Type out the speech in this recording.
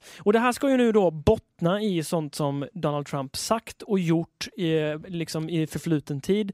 Och det här ska ju nu då bottna i sånt som Donald Trump sagt och gjort i, liksom i förfluten tid.